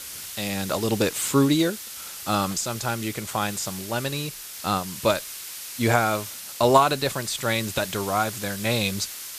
and a little bit fruitier. Um, sometimes you can find some lemony, um, but you have a lot of different strains that derive their names